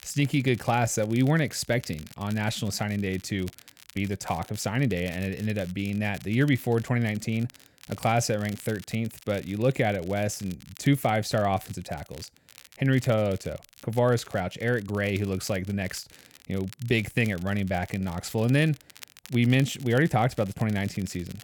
sneaky good class that we weren't expecting on National Signing Day to be the talk of Signing Day, and it ended up being that. The year before 2019, a class that ranked 13th, but you look at it, Wes, and two five-star offensive tackles, Henry Toto, Kavaris Crouch, Eric Gray, who looks like the next you know big thing at running back in knoxville and then we mentioned we already talked about the 2019 season